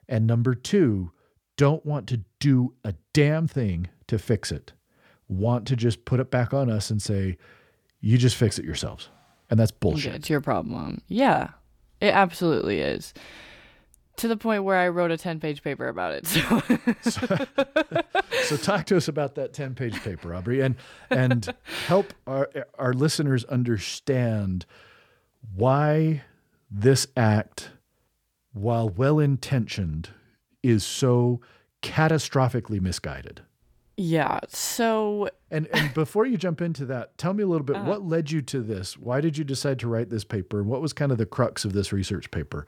And number two, don't want to do a damn thing to fix it. Want to just put it back on us and say, you just fix it yourselves. And that's bullshit. Okay, it's your problem. Yeah. It absolutely is. To the point where I wrote a 10 page paper about it. So. so, so talk to us about that 10 page paper, Aubrey. And and help our our listeners understand. Why this act, while well intentioned, is so catastrophically misguided? Yeah. So. And, and before you jump into that, tell me a little bit uh, what led you to this. Why did you decide to write this paper? What was kind of the crux of this research paper?